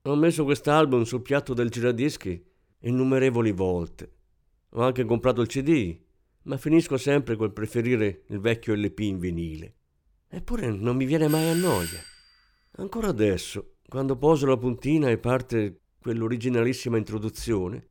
Ho messo questo album sul piatto del giradischi innumerevoli volte. Ho anche comprato il CD, ma finisco sempre col preferire il vecchio LP in vinile. Eppure non mi viene mai a noia. Ancora adesso, quando poso la puntina e parte quell'originalissima introduzione,